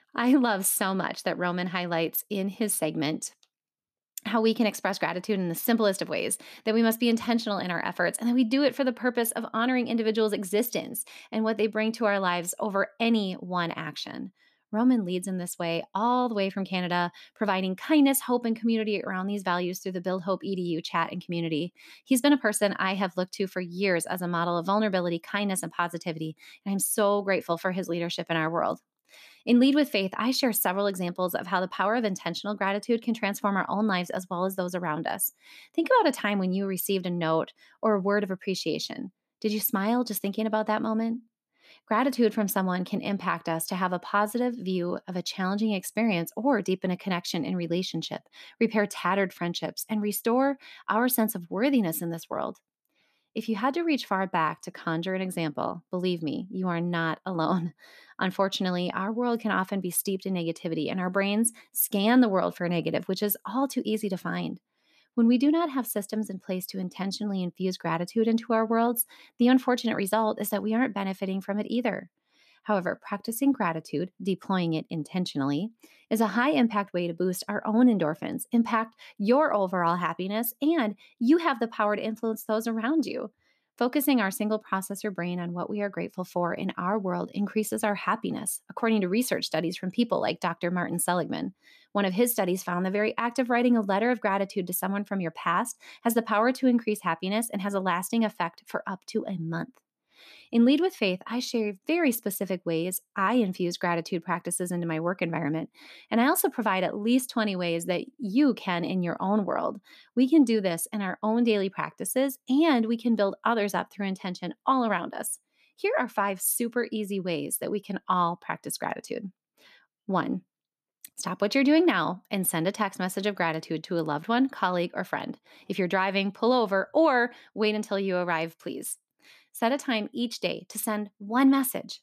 I love so much that Roman highlights in his segment, how we can express gratitude in the simplest of ways, that we must be intentional in our efforts, and that we do it for the purpose of honoring individuals' existence and what they bring to our lives over any one action. Roman leads in this way all the way from Canada, providing kindness, hope, and community around these values through the Build Hope EDU chat and community. He's been a person I have looked to for years as a model of vulnerability, kindness, and positivity, and I'm so grateful for his leadership in our world. In Lead with Faith, I share several examples of how the power of intentional gratitude can transform our own lives as well as those around us. Think about a time when you received a note or a word of appreciation. Did you smile just thinking about that moment? Gratitude from someone can impact us to have a positive view of a challenging experience or deepen a connection in relationship, repair tattered friendships, and restore our sense of worthiness in this world. If you had to reach far back to conjure an example, believe me, you are not alone. Unfortunately, our world can often be steeped in negativity, and our brains scan the world for negative, which is all too easy to find. When we do not have systems in place to intentionally infuse gratitude into our worlds, the unfortunate result is that we aren't benefiting from it either. However, practicing gratitude, deploying it intentionally, is a high impact way to boost our own endorphins, impact your overall happiness, and you have the power to influence those around you. Focusing our single processor brain on what we are grateful for in our world increases our happiness, according to research studies from people like Dr. Martin Seligman. One of his studies found the very act of writing a letter of gratitude to someone from your past has the power to increase happiness and has a lasting effect for up to a month. In Lead with Faith, I share very specific ways I infuse gratitude practices into my work environment. And I also provide at least 20 ways that you can in your own world. We can do this in our own daily practices, and we can build others up through intention all around us. Here are five super easy ways that we can all practice gratitude. One, stop what you're doing now and send a text message of gratitude to a loved one, colleague, or friend. If you're driving, pull over or wait until you arrive, please. Set a time each day to send one message.